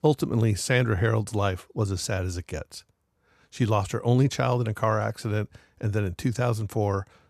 Ultimately, Sandra Harold's life was as sad as it gets. She lost her only child in a car accident, and then in 2004,